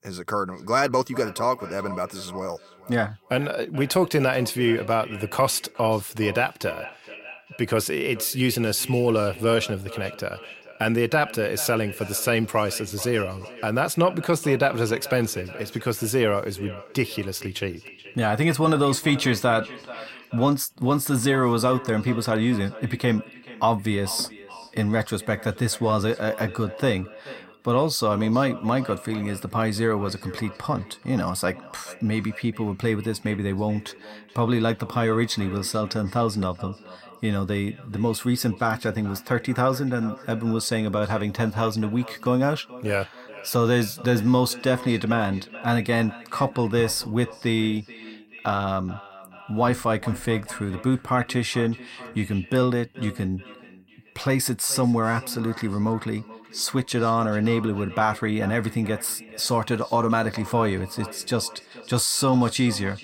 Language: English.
has occurred. I'm glad both of you got to talk with Evan about this as well. Yeah. And we talked in that interview about the cost of the adapter because it's using a smaller version of the connector and the adapter is selling for the same price as the Zero. And that's not because the adapter is expensive. It's because the Zero is ridiculously cheap. Yeah, I think it's one of those features that once, once the zero was out there and people started using it, it became obvious in retrospect that this was a, a good thing. But also, I mean, my, my gut feeling is the Pi Zero was a complete punt. You know, it's like, pff, maybe people will play with this. Maybe they won't probably like the Pi originally we will sell 10,000 of them. You know, they, the most recent batch, I think was 30,000 and Evan was saying about having 10,000 a week going out. Yeah. So there's, there's most definitely a demand. And again, couple this with the, um, wi-fi config through the boot partition you can build it you can place it somewhere absolutely remotely switch it on or enable it with a battery and everything gets sorted automatically for you it's it's just just so much easier